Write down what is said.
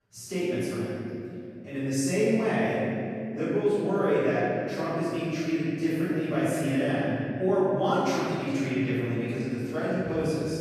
statements for him. And in the same way, liberals worry that Trump is being treated differently by CNN or want Trump to be treated differently because of the threat he poses.